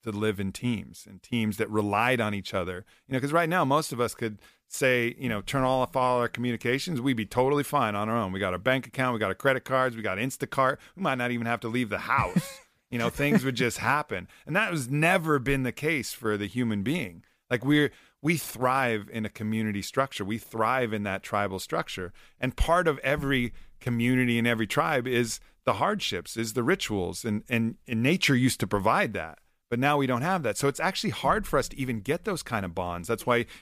to live in teams and teams that relied on each other you know because right now most of us could say you know turn off all our communications we'd be totally fine on our own we got our bank account we got our credit cards we got instacart we might not even have to leave the house you know things would just happen and that has never been the case for the human being like we're we thrive in a community structure we thrive in that tribal structure and part of every community and every tribe is the hardships is the rituals and and, and nature used to provide that but now we don't have that, so it's actually hard for us to even get those kind of bonds. that's why